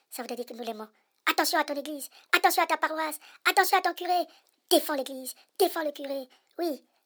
ça veut dire que nous l'aimons. Attention à ton église, attention à ta paroisse, attention à ton curé. Défends l'église, défends le curé. Oui,